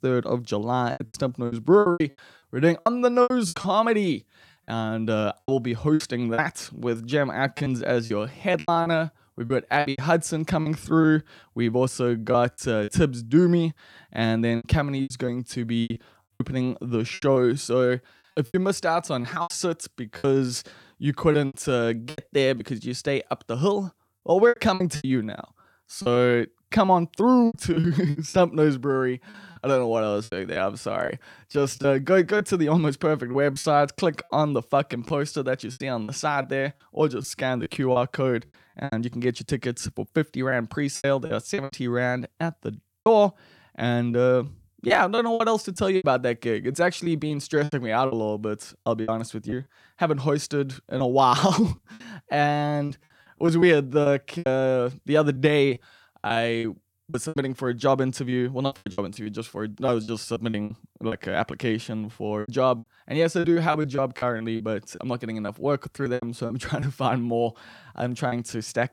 23rd of July at Stump Nose Brewery. We're doing On the Nose Comedy, and uh, I will be hosting that with Jem Atkins as your headliner. We've got Abby Hudson coming through. We've also got uh, Tibbs Doomy, and then Kameny is going to be opening the show. So. If you missed out on House Sits because you couldn't uh, get there because you stay up the hill, well, we're coming to you now. So come on through to Stump Nose Brewery. I don't know what I was doing there, I'm sorry. Just uh, go, go to the almost perfect website, click on the fucking poster that you see on the side there, or just scan the QR code and you can get your tickets for 50 Rand presale. They are 70 Rand at the door. And. Uh, yeah i don't know what else to tell you about that gig it's actually been stressing me out a little bit i'll be honest with you haven't hoisted in a while and it was weird the, uh, the other day i was submitting for a job interview well not for a job interview just for a, no, i was just submitting like an application for a job and yes i do have a job currently but i'm not getting enough work through them so i'm trying to find more i'm trying to stack